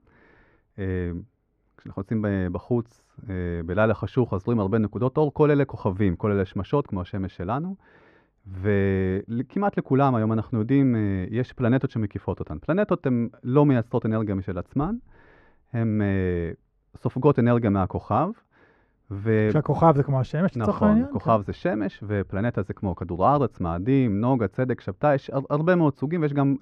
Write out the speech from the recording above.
כשאנחנו יוצאים בחוץ, בלילה חשוך, חוזרים הרבה נקודות אור, כל אלה כוכבים, כל אלה שמשות, כמו השמש שלנו. וכמעט לכולם, היום אנחנו יודעים, יש פלנטות שמקיפות אותן. פלנטות הן לא מייצרות אנרגיה משל עצמן, הן סופגות אנרגיה מהכוכב. ו... כשהכוכב זה כמו השמש, נכון, העניין, כוכב כן. זה שמש, ופלנטה זה כמו כדור הארץ, מאדים, נוגה, צדק, שבתאי, יש הר- הרבה מאוד סוגים, ויש גם,